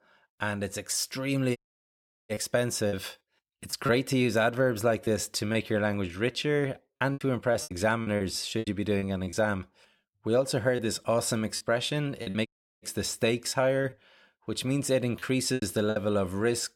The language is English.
and it's extremely expensive. It's great to use adverbs like this to make your language richer and to impress examiners should you be doing an exam. We also heard this awesome expression it makes the stakes higher, which means it increases the level of risk